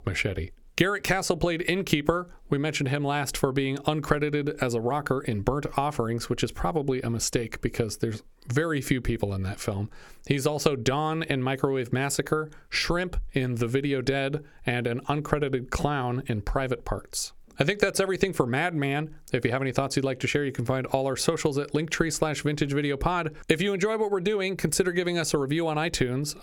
machete. Garrett Castle played Innkeeper. We mentioned him last for being uncredited as a rocker in Burnt Offerings, which is probably a mistake because there's very few people in that film. He's also Don in Microwave Massacre, Shrimp in The Video Dead, and an uncredited clown in Private Parts. I think that's everything for Madman. If you have any thoughts you'd like to share, you can find all our socials at linktree slash vintagevideopod. If you enjoy what we're doing, consider giving us a review on iTunes.